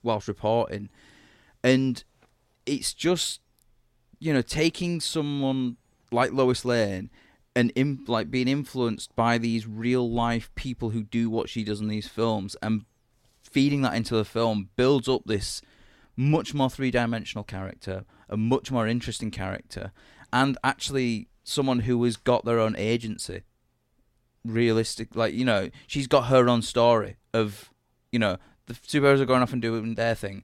whilst reporting, and it's just you know taking someone like Lois Lane. And in, like being influenced by these real life people who do what she does in these films, and feeding that into the film builds up this much more three dimensional character, a much more interesting character, and actually someone who has got their own agency. Realistic, like you know, she's got her own story of you know the superheroes are going off and doing their thing.